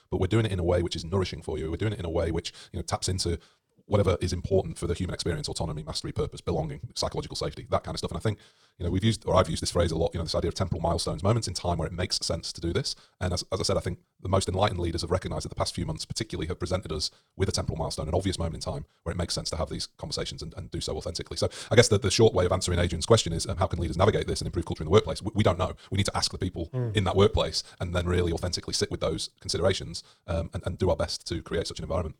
but we're doing it in a way which is nourishing for you. We're doing it in a way which, you know, taps into whatever is important for the human experience, autonomy, mastery, purpose, belonging, psychological safety, that kind of stuff. And I think, you know, we've used or I've used this phrase a lot, you know, this idea of temporal milestones, moments in time where it makes sense to do this. And as as I said, I think the most enlightened leaders have recognized that the past few months particularly have presented us. With a temporal milestone, an obvious moment in time where it makes sense to have these conversations and, and do so authentically. So, I guess the, the short way of answering Adrian's question is um, how can leaders navigate this and improve culture in the workplace? We, we don't know. We need to ask the people mm. in that workplace and then really authentically sit with those considerations um, and, and do our best to create such an environment.